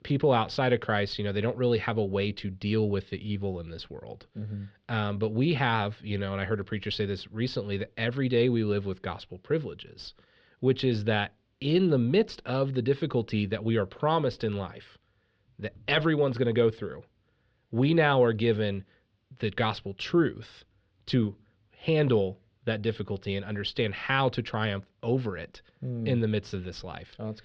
People outside of Christ, you know, they don't really have a way to deal with the evil in this world. Mm-hmm. Um, but we have, you know, and I heard a preacher say this recently that every day we live with gospel privileges, which is that in the midst of the difficulty that we are promised in life that everyone's going to go through, we now are given the gospel truth to handle that difficulty and understand how to triumph over it mm. in the midst of this life. Oh, that's